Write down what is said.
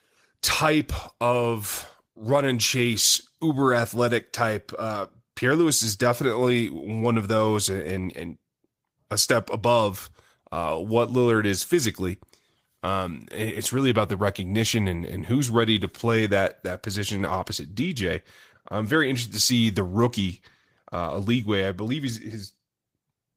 type of run and chase uber athletic type uh, pierre lewis is definitely one of those and and a step above uh, what lillard is physically um, it's really about the recognition and, and who's ready to play that that position opposite dj i'm very interested to see the rookie uh league way i believe he's, he's